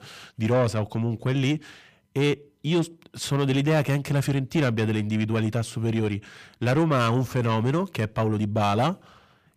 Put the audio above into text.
di rosa o comunque è lì. E io sono dell'idea che anche la Fiorentina abbia delle individualità superiori. La Roma ha un fenomeno che è Paolo Di Bala,